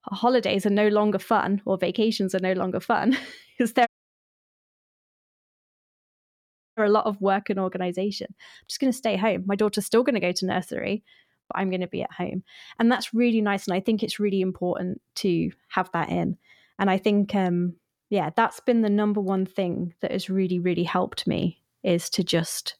holidays are no longer fun or vacations are no longer fun because there are a lot of work and organization I'm just going to stay home my daughter's still going to go to nursery but I'm going to be at home and that's really nice and I think it's really important to have that in and I think um yeah, that's been the number one thing that has really really helped me is to just